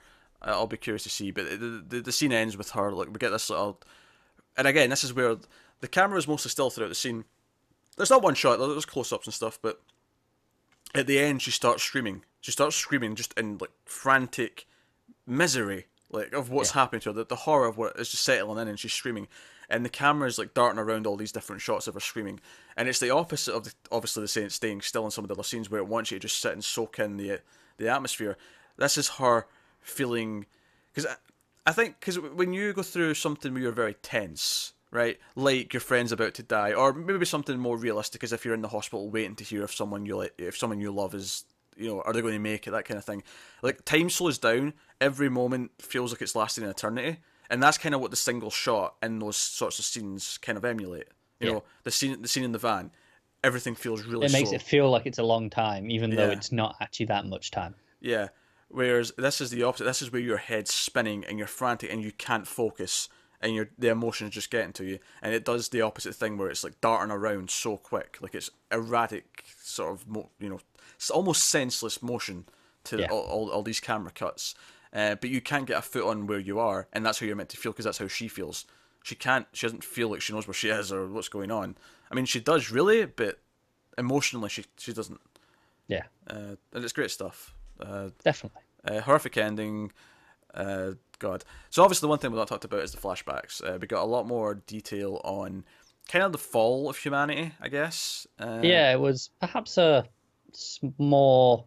I'll be curious to see. But the the, the scene ends with her. like we get this sort. And again, this is where the camera is mostly still throughout the scene. There's not one shot; there's close-ups and stuff. But at the end, she starts screaming. She starts screaming, just in like frantic misery, like of what's yeah. happening to her. The, the horror of what is just settling in, and she's screaming. And the camera is like darting around all these different shots of her screaming. And it's the opposite of the, obviously the saints staying still in some of the other scenes, where it wants you to just sit and soak in the the atmosphere. This is her feeling, because. I think because when you go through something where you're very tense, right, like your friend's about to die, or maybe something more realistic, is if you're in the hospital waiting to hear if someone you like, if someone you love is, you know, are they going to make it? That kind of thing. Like time slows down; every moment feels like it's lasting an eternity, and that's kind of what the single shot and those sorts of scenes kind of emulate. You yeah. know, the scene, the scene in the van; everything feels really. It makes slow. it feel like it's a long time, even yeah. though it's not actually that much time. Yeah. Whereas this is the opposite. This is where your head's spinning and you're frantic and you can't focus and your the emotions just getting to you and it does the opposite thing where it's like darting around so quick, like it's erratic sort of you know it's almost senseless motion to yeah. the, all, all all these camera cuts. Uh, but you can't get a foot on where you are and that's how you're meant to feel because that's how she feels. She can't. She doesn't feel like she knows where she is or what's going on. I mean, she does really, but emotionally she she doesn't. Yeah. Uh, and it's great stuff. Uh, Definitely. A horrific ending. Uh, God. So obviously, the one thing we've not talked about is the flashbacks. Uh, we got a lot more detail on kind of the fall of humanity, I guess. Uh, yeah, it was perhaps a more